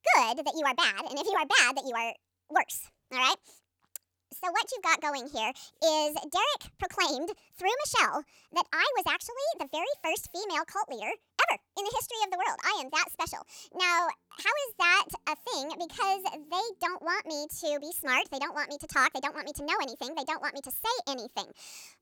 good, that you are bad, and if you are bad, that you are worse. All right. So, what you've got going here is Derek proclaimed through Michelle that I was actually the very first female cult leader ever in the history of the world. I am that special. Now, how is that a thing? Because they don't want me to be smart. They don't want me to talk. They don't want me to know anything. They don't want me to say anything.